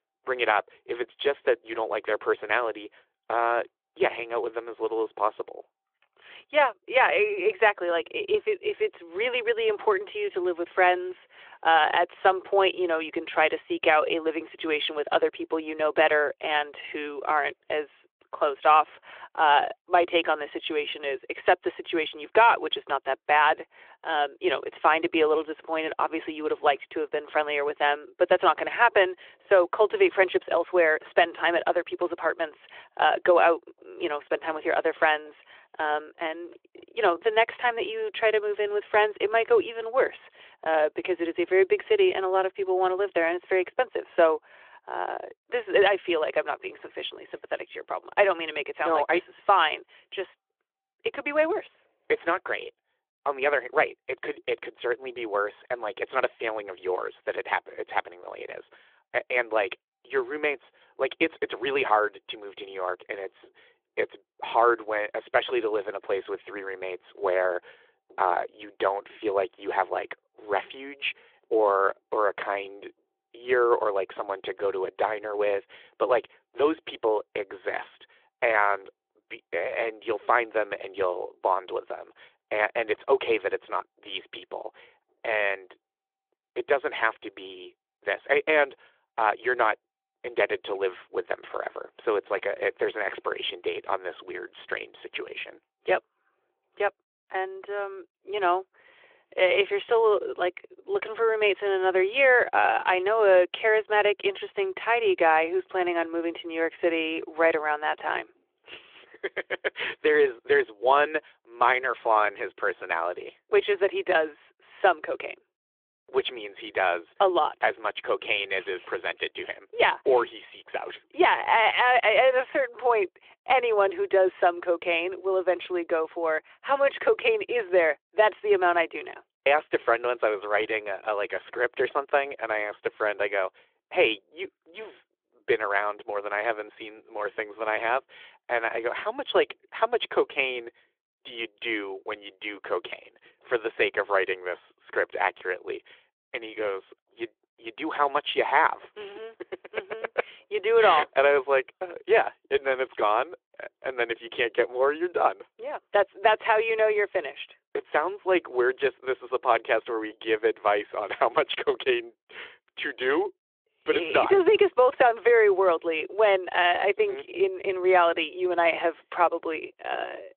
bring it up. If it's just that you don't like their personality, uh yeah, hang out with them as little as possible. Yeah, yeah, exactly. Like if it, if it's really really important to you to live with friends, uh at some point, you know, you can try to seek out a living situation with other people you know better and who aren't as Closed off. Uh, my take on this situation is accept the situation you've got, which is not that bad. Um, you know, it's fine to be a little disappointed. Obviously, you would have liked to have been friendlier with them, but that's not going to happen. So, cultivate friendships elsewhere. Spend time at other people's apartments. Uh, go out. You know, spend time with your other friends. Um, and you know, the next time that you try to move in with friends, it might go even worse uh, because it is a very big city and a lot of people want to live there, and it's very expensive. So. Uh this I feel like I'm not being sufficiently sympathetic to your problem. I don't mean to make it sound no, like I, this is fine. Just it could be way worse. It's not great. On the other hand, right, it could it could certainly be worse and like it's not a failing of yours that it happened it's happening the way it is. And like your roommates like it's it's really hard to move to New York and it's it's hard when especially to live in a place with three roommates where uh you don't feel like you have like refuge or or a kind year or like someone to go to a diner with but like those people exist and be, and you'll find them and you'll bond with them and, and it's okay that it's not these people and it doesn't have to be this and uh you're not indebted to live with them forever so it's like a it, there's an expiration date on this weird strange situation yep yep and um you know if you're still like looking for roommates in another year, uh, I know a charismatic, interesting, tidy guy who's planning on moving to New York City right around that time there is There's one minor flaw in his personality, which is that he does some cocaine. Which means he does a lot, as much cocaine as is presented to him. Yeah, or he seeks out. Yeah, at, at a certain point, anyone who does some cocaine will eventually go for how much cocaine is there. That's the amount I do now. I asked a friend once I was writing a, a, like a script or something, and I asked a friend, "I go, hey, you, you've been around more than I have and seen more things than I have, and I go, how much, like, how much cocaine?" Do you do when you do cocaine for the sake of writing this script accurately? And he goes, "You you do how much you have. Mm-hmm. Mm-hmm. you do it all." And I was like, uh, "Yeah." And then it's gone. And then if you can't get more, you're done. Yeah, that's that's how you know you're finished. It sounds like we're just. This is a podcast where we give advice on how much cocaine to do. But it's not. It does make us both sound very worldly when uh, I think mm-hmm. in in reality, you and I have probably uh,